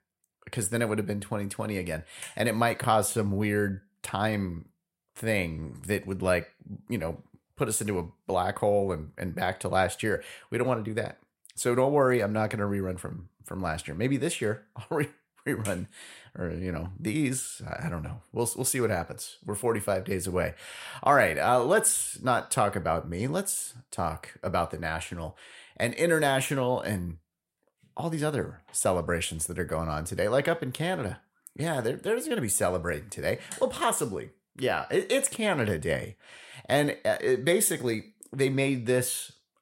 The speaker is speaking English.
Because then it would have been 2020 again and it might cause some weird time thing that would like, you know, put us into a black hole and, and back to last year. We don't want to do that. So don't worry, I'm not going to rerun from from last year. Maybe this year I'll We run or you know, these. I don't know, we'll we'll see what happens. We're 45 days away, all right. Uh, let's not talk about me, let's talk about the national and international and all these other celebrations that are going on today, like up in Canada. Yeah, they're, they're going to be celebrating today. Well, possibly, yeah, it, it's Canada Day, and it, basically, they made this.